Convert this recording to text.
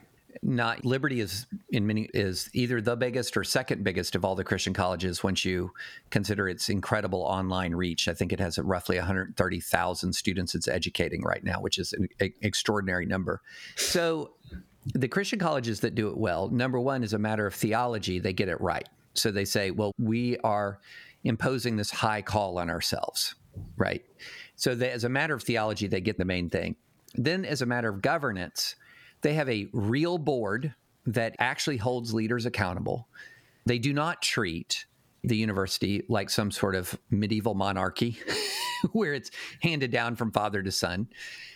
not liberty is in many is either the biggest or second biggest of all the christian colleges once you consider its incredible online reach i think it has a roughly 130000 students it's educating right now which is an extraordinary number so the christian colleges that do it well number one is a matter of theology they get it right so they say well we are imposing this high call on ourselves right so they, as a matter of theology they get the main thing then as a matter of governance they have a real board that actually holds leaders accountable they do not treat the university like some sort of medieval monarchy where it's handed down from father to son